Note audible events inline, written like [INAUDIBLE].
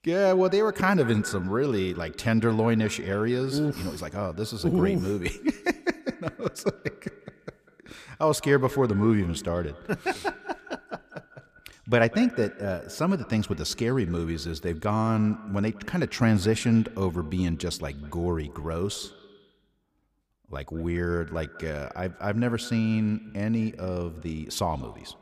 Yeah, well, they were kind of in some really like tenderloinish areas. Oof. You know, it's like, oh, this is a Oof. great movie. [LAUGHS] and I, was like, [LAUGHS] I was scared before the movie even started. [LAUGHS] but I think that uh, some of the things with the scary movies is they've gone, when they kind of transitioned over being just like gory gross like weird like uh I I've, I've never seen any of the Saw movies.